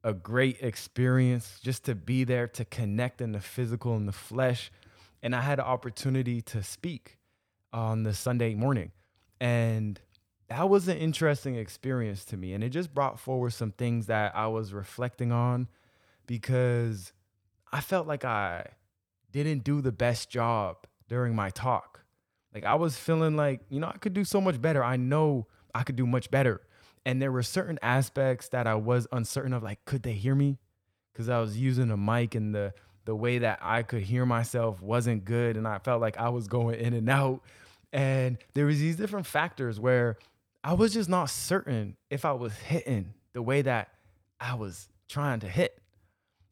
a great experience just to be there to connect in the physical and the flesh. and i had an opportunity to speak on the sunday morning and that was an interesting experience to me and it just brought forward some things that i was reflecting on because i felt like i didn't do the best job during my talk like i was feeling like you know i could do so much better i know i could do much better and there were certain aspects that i was uncertain of like could they hear me because i was using a mic and the the way that i could hear myself wasn't good and i felt like i was going in and out and there was these different factors where i was just not certain if i was hitting the way that i was trying to hit